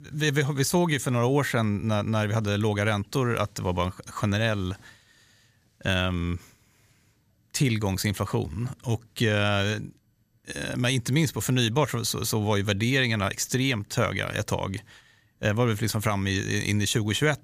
Vi såg ju för några år sedan när vi hade låga räntor att det var bara en generell tillgångsinflation. Och men inte minst på förnybart så var ju värderingarna extremt höga ett tag. Det var liksom fram in i